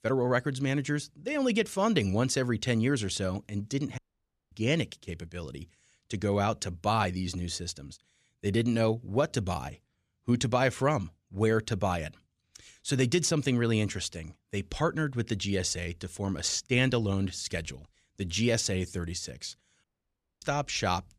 federal records managers, they only get funding once every 10 years or so and didn't have organic capability to go out to buy these new systems. They didn't know what to buy, who to buy from, where to buy it. So they did something really interesting. They partnered with the GSA to form a standalone schedule, the gsa thirty six, one-stop shop